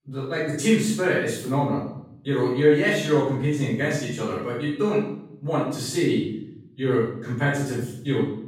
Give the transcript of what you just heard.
the, like the team spirit is phenomenal. You know, you're, yes, you're all competing against each other, but you don't want to see your competitive you know